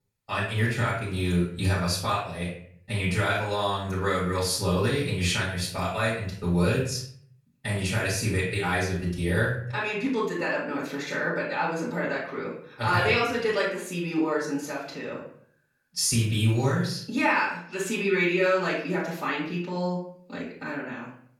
on in your truck and you you have a spotlight and you drive along the road real slowly and you shine your spotlight into the woods and you try to see the the eyes of the deer. I mean, people did that up north for sure, but I wasn't part of that crew. Okay. Uh, they also did like the CB wars and stuff too. CB wars? Yeah, the CB radio like you have to find people like I don't know